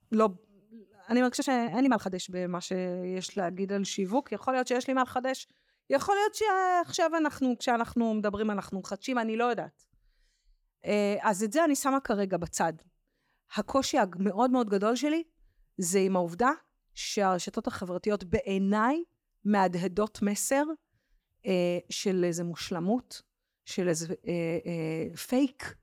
לא... אני מרגישה שאין לי מה לחדש במה שיש להגיד על שיווק, יכול להיות שיש לי מה לחדש, יכול להיות שעכשיו אנחנו, כשאנחנו מדברים אנחנו חדשים, אני לא יודעת. אז את זה אני שמה כרגע בצד. הקושי המאוד מאוד גדול שלי זה עם העובדה שהרשתות החברתיות בעיניי מהדהדות מסר של איזה מושלמות, של איזה אה, אה, פייק,